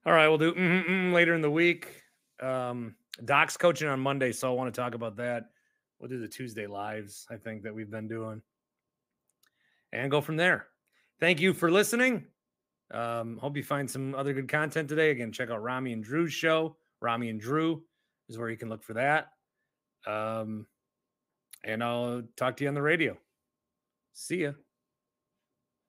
All right, we'll do later in the week. Um, Doc's coaching on Monday. So I want to talk about that. We'll do the Tuesday Lives, I think, that we've been doing and go from there. Thank you for listening. Um, hope you find some other good content today. Again, check out Rami and Drew's show. Rami and Drew is where you can look for that. Um, and I'll talk to you on the radio. See ya.